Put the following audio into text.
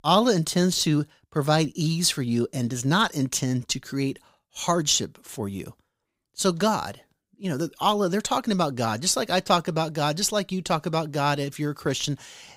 Allah intends to provide ease for you and does not intend to create hardship for you. So, God, you know, Allah, they're talking about God, just like I talk about God, just like you talk about God if you're a Christian.